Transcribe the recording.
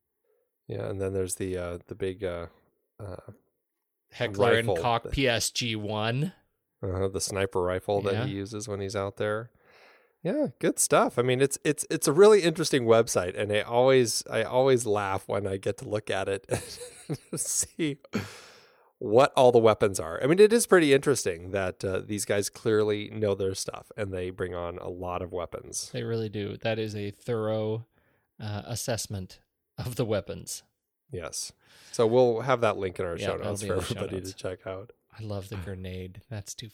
Yeah, and then there's the uh, the big uh, uh, Heckler and Cock PSG one, uh, the sniper rifle yeah. that he uses when he's out there. Yeah, good stuff. I mean, it's it's it's a really interesting website, and I always I always laugh when I get to look at it, and see. what all the weapons are i mean it is pretty interesting that uh, these guys clearly know their stuff and they bring on a lot of weapons they really do that is a thorough uh, assessment of the weapons yes so we'll have that link in our yeah, show notes for show everybody notes. to check out i love the grenade that's too